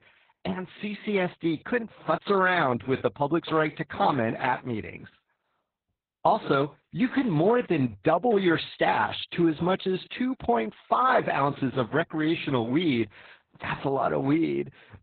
and CCSD couldn't futz around with the public's right to comment at meetings. Also, you can more than double your stash to as much as 2.5 ounces of recreational weed. That's a lot of weed.